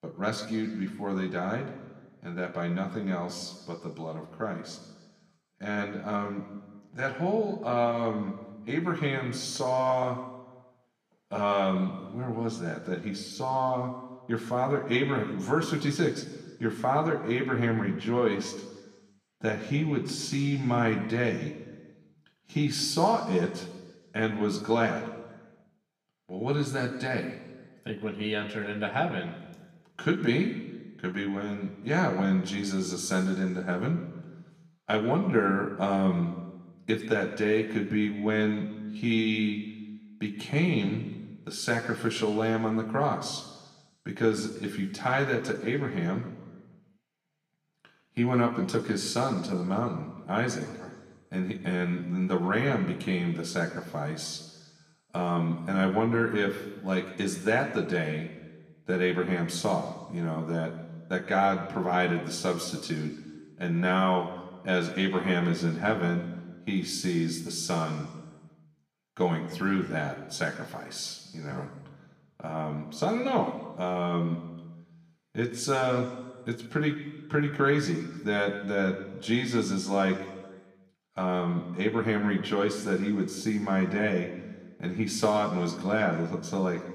but rescued before they died and that by nothing else but the blood of christ and um, that whole um, Abraham saw, um, where was that? That he saw your father Abraham, verse 56. Your father Abraham rejoiced that he would see my day. He saw it and was glad. Well, what is that day? I think when he entered into heaven. Could be. Could be when, yeah, when Jesus ascended into heaven. I wonder um, if that day could be when he became the sacrificial lamb on the cross, because if you tie that to Abraham, he went up and took his son to the mountain, Isaac, mm-hmm. and he, and the ram became the sacrifice. Um, and I wonder if, like, is that the day that Abraham saw? You know that that God provided the substitute, and now as Abraham is in heaven, he sees the son going through that sacrifice, you know. Right. Um, so I don't know. Um, it's uh, it's pretty pretty crazy that that Jesus is like um, Abraham rejoiced that he would see my day and he saw it and was glad. So like